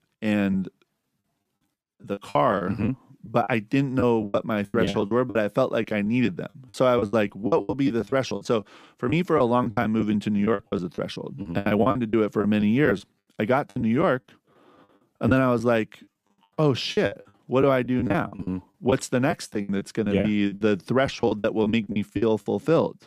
and the car, mm-hmm. but I didn't know what my thresholds yeah. were, but I felt like I needed them. So I was like, what will be the threshold? So for me, for a long time, moving to New York was a threshold, mm-hmm. and I wanted to do it for many years. I got to New York, and then I was like, oh shit, what do I do now? Mm-hmm. What's the next thing that's gonna yeah. be the threshold that will make me feel fulfilled?